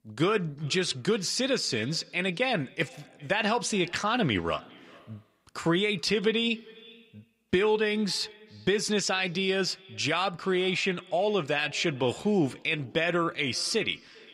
good just good citizens and again, if that helps the economy run, creativity, buildings, Business ideas, job creation—all of that should behoove and better a city.